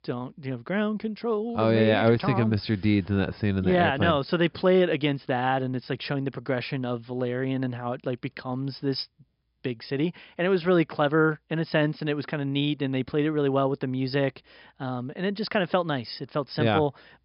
Don't you have ground control? Oh yeah, yeah. I was thinking of Mr. Deeds in that scene in the yeah airplane. no. So they play it against that, and it's like showing the progression of Valerian and how it like becomes this big city. And it was really clever in a sense, and it was kind of neat, and they played it really well with the music, um, and it just kind of felt nice. It felt simple, yeah.